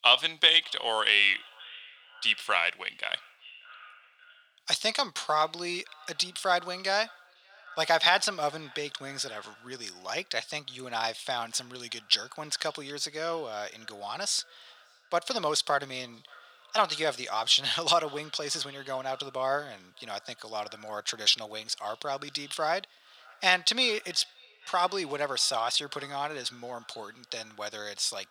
oven baked or a Deep fried wing guy? I think I'm probably a deep fried wing guy. Like, I've had some oven baked wings that I've really liked. I think you and I found some really good jerk ones a couple of years ago uh, in Gowanus. But for the most part, I mean, I don't think you have the option at a lot of wing places when you're going out to the bar. And, you know, I think a lot of the more traditional wings are probably deep fried. And to me, it's probably whatever sauce you're putting on it is more important than whether it's